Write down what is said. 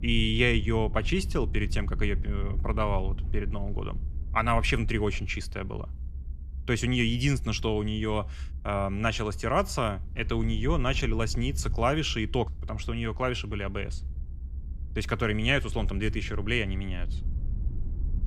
я ее почистил перед тем, как я ее продавал вот перед Новым годом. Она вообще внутри очень чистая была. То есть у нее единственное, что у нее э, начало стираться, это у нее начали лосниться клавиши и ток, потому что у нее клавиши были ABS. То есть которые меняют, условно, там 2000 рублей, они меняются.